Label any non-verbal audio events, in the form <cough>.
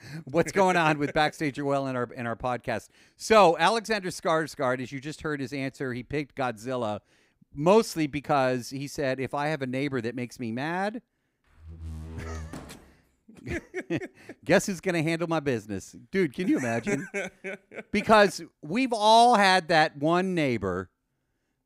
what's going on <laughs> with backstage your well in our in our podcast so alexander Skarsgård, as you just heard his answer he picked godzilla mostly because he said if i have a neighbor that makes me mad <laughs> <laughs> Guess who's gonna handle my business, dude? Can you imagine? <laughs> because we've all had that one neighbor